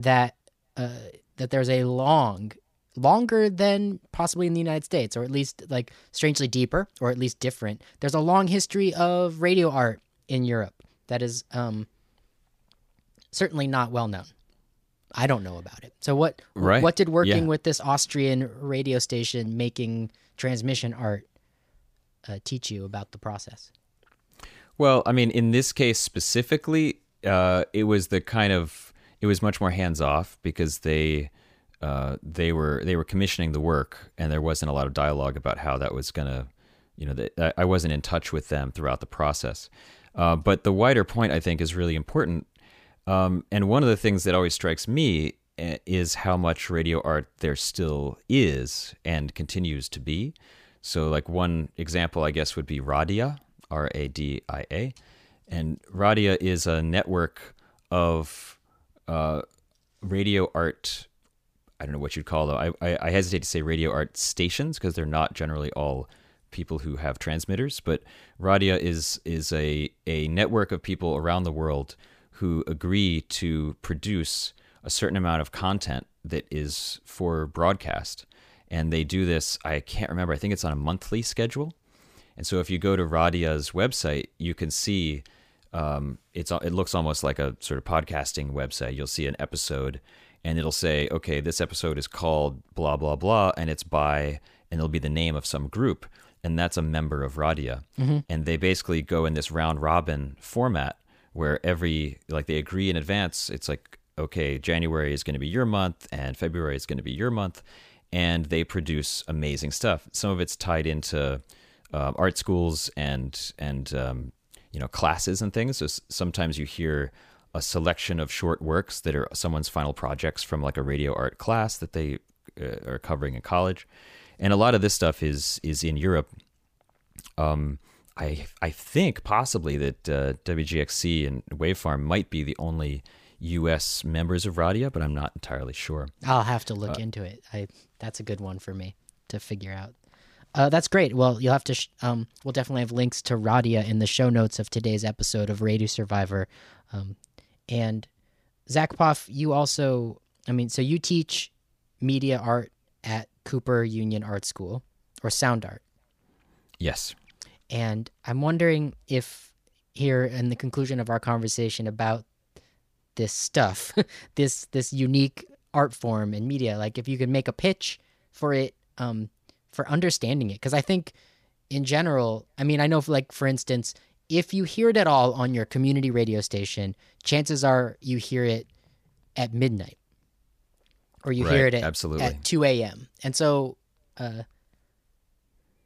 that, uh, that there's a long longer than possibly in the united states or at least like strangely deeper or at least different there's a long history of radio art in europe that is um, certainly not well known I don't know about it. So, what right. what did working yeah. with this Austrian radio station making transmission art uh, teach you about the process? Well, I mean, in this case specifically, uh, it was the kind of it was much more hands off because they uh, they were they were commissioning the work and there wasn't a lot of dialogue about how that was gonna you know the, I wasn't in touch with them throughout the process. Uh, but the wider point I think is really important. Um, and one of the things that always strikes me is how much radio art there still is and continues to be. So, like one example, I guess would be Radia, R-A-D-I-A, and Radia is a network of uh, radio art. I don't know what you'd call though. I, I, I hesitate to say radio art stations because they're not generally all people who have transmitters. But Radia is is a a network of people around the world. Who agree to produce a certain amount of content that is for broadcast, and they do this. I can't remember. I think it's on a monthly schedule, and so if you go to Radia's website, you can see um, it's. It looks almost like a sort of podcasting website. You'll see an episode, and it'll say, "Okay, this episode is called blah blah blah," and it's by, and it'll be the name of some group, and that's a member of Radia, mm-hmm. and they basically go in this round robin format where every like they agree in advance it's like okay january is going to be your month and february is going to be your month and they produce amazing stuff some of it's tied into um, art schools and and um, you know classes and things so sometimes you hear a selection of short works that are someone's final projects from like a radio art class that they uh, are covering in college and a lot of this stuff is is in europe Um, I I think possibly that uh, WGXC and Wave Farm might be the only U.S. members of Radia, but I'm not entirely sure. I'll have to look uh, into it. I, that's a good one for me to figure out. Uh, that's great. Well, you'll have to. Sh- um, we'll definitely have links to Radia in the show notes of today's episode of Radio Survivor. Um, and Zach Poff, you also. I mean, so you teach media art at Cooper Union Art School or sound art? Yes and i'm wondering if here in the conclusion of our conversation about this stuff this this unique art form and media like if you could make a pitch for it um, for understanding it because i think in general i mean i know if, like for instance if you hear it at all on your community radio station chances are you hear it at midnight or you right. hear it at, Absolutely. at 2 a.m and so uh,